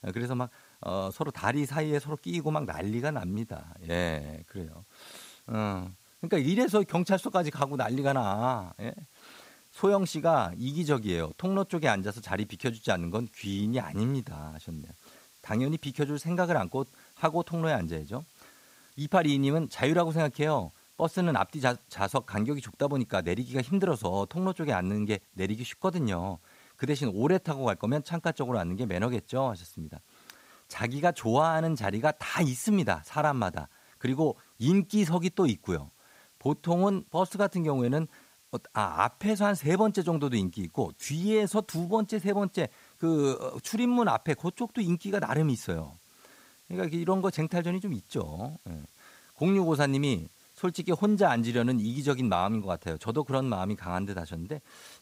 그래서 막, 어, 서로 다리 사이에 서로 끼이고 막 난리가 납니다. 예, 그래요. 어, 그러니까 이래서 경찰서까지 가고 난리가 나. 예. 소영 씨가 이기적이에요. 통로 쪽에 앉아서 자리 비켜주지 않는 건 귀인이 아닙니다. 하셨네요. 당연히 비켜줄 생각을 안고 하고 통로에 앉아야죠. 282님은 자유라고 생각해요. 버스는 앞뒤 좌석 간격이 좁다 보니까 내리기가 힘들어서 통로 쪽에 앉는 게 내리기 쉽거든요. 그 대신 오래 타고 갈 거면 창가 쪽으로 앉는 게 매너겠죠. 하셨습니다. 자기가 좋아하는 자리가 다 있습니다. 사람마다 그리고 인기석이 또 있고요. 보통은 버스 같은 경우에는 앞에서 한세 번째 정도도 인기 있고 뒤에서 두 번째, 세 번째 그 출입문 앞에 그쪽도 인기가 나름 있어요. 그러니까 이런 거 쟁탈전이 좀 있죠. 공유고사님이 솔직히 혼자 앉으려는 이기적인 마음인 것 같아요. 저도 그런 마음이 강한 듯 하셨는데